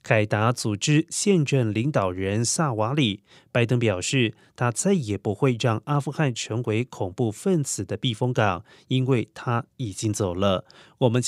改达组织现任领导人萨瓦里。拜登表示，他再也不会让阿富汗成为恐怖分子的避风港，因为他已经走了。我们